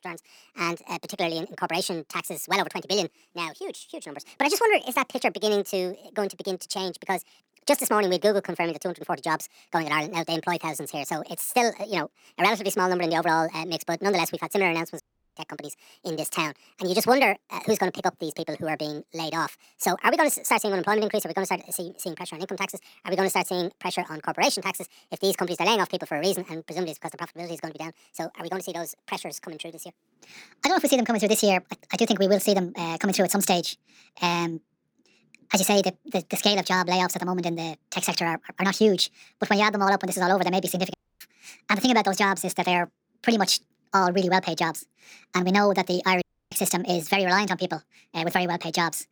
and uh, particularly in, in corporation taxes well over 20 billion now, huge, huge numbers. But I just wonder: is that picture beginning to going to begin to change? Because just this morning, we had Google confirming the two hundred and forty jobs going at Ireland. Now they employ thousands here, so it's still, you know, a relatively small number in the overall uh, mix. But nonetheless, we've had similar announcements tech companies in this town, and you just wonder. Uh, who's going to pick up these people who are being laid off? So, are we going to start seeing unemployment increase? Are we going to start see, seeing pressure on income taxes? Are we going to start seeing pressure on corporation taxes if these companies are laying off people for a reason? And presumably, it's because the profitability is going to be down. So, are we going to see those pressures coming through this year? I don't know if we see them coming through this year. I, I do think we will see them uh, coming through at some stage. Um, as you say, the, the the scale of job layoffs at the moment in the tech sector are, are are not huge, but when you add them all up, when this is all over, they may be significant And the thing about those jobs is that they are pretty much all really well paid jobs, and we know that the Irish tax system is very reliant on people uh, with very well paid jobs.